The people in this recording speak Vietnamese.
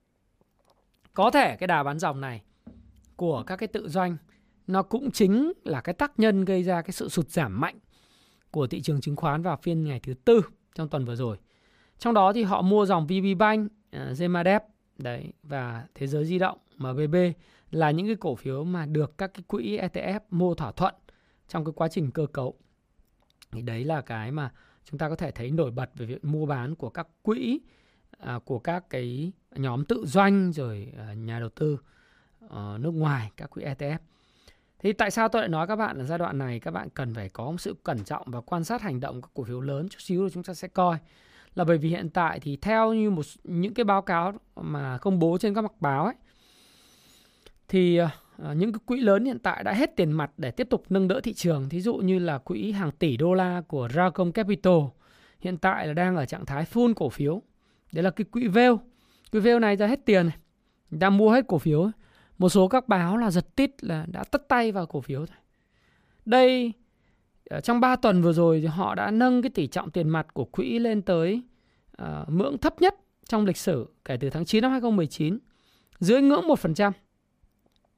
Có thể cái đà bán dòng này Của các cái tự doanh Nó cũng chính là cái tác nhân gây ra cái sự sụt giảm mạnh Của thị trường chứng khoán vào phiên ngày thứ tư Trong tuần vừa rồi Trong đó thì họ mua dòng VB Bank G-Madef, Đấy Và Thế giới di động MBB Là những cái cổ phiếu mà được các cái quỹ ETF mua thỏa thuận Trong cái quá trình cơ cấu thì đấy là cái mà chúng ta có thể thấy nổi bật về việc mua bán của các quỹ của các cái nhóm tự doanh rồi nhà đầu tư nước ngoài các quỹ ETF. thì tại sao tôi lại nói các bạn là giai đoạn này các bạn cần phải có một sự cẩn trọng và quan sát hành động các cổ phiếu lớn chút xíu rồi chúng ta sẽ coi là bởi vì hiện tại thì theo như một những cái báo cáo mà công bố trên các mặt báo ấy thì À, những cái quỹ lớn hiện tại đã hết tiền mặt Để tiếp tục nâng đỡ thị trường Thí dụ như là quỹ hàng tỷ đô la của Rao Capital Hiện tại là đang ở trạng thái full cổ phiếu Đấy là cái quỹ Veo Quỹ Veo này ra hết tiền Đã mua hết cổ phiếu Một số các báo là giật tít Là đã tất tay vào cổ phiếu Đây Trong 3 tuần vừa rồi thì Họ đã nâng cái tỷ trọng tiền mặt của quỹ lên tới uh, Mưỡng thấp nhất trong lịch sử Kể từ tháng 9 năm 2019 Dưới ngưỡng 1%